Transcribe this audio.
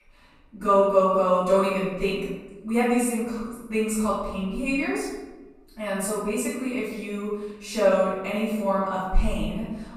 go, go, go, don't even think. We have these things called pain behaviors. And so, basically, if you showed any form of pain